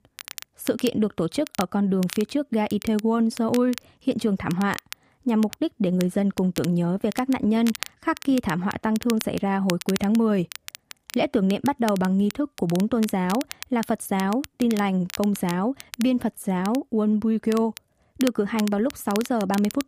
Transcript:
Sự kiện được tổ chức ở con đường phía trước ga Itaewon Seoul, hiện trường thảm họa, nhằm mục đích để người dân cùng tưởng nhớ về các nạn nhân khắc khi thảm họa tăng thương xảy ra hồi cuối tháng 10. Lễ tưởng niệm bắt đầu bằng nghi thức của bốn tôn giáo là Phật giáo, Tin lành, Công giáo, Biên Phật giáo, Wonbuigo được cử hành vào lúc 6 giờ 30 phút